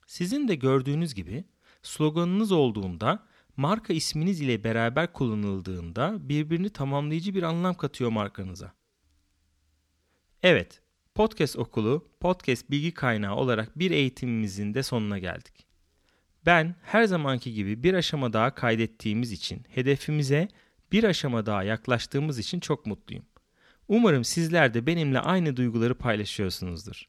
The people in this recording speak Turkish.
Sizin de gördüğünüz gibi sloganınız olduğunda marka isminiz ile beraber kullanıldığında birbirini tamamlayıcı bir anlam katıyor markanıza. Evet Podcast Okulu Podcast bilgi kaynağı olarak bir eğitimimizin de sonuna geldik. Ben her zamanki gibi bir aşama daha kaydettiğimiz için, hedefimize bir aşama daha yaklaştığımız için çok mutluyum. Umarım sizler de benimle aynı duyguları paylaşıyorsunuzdur.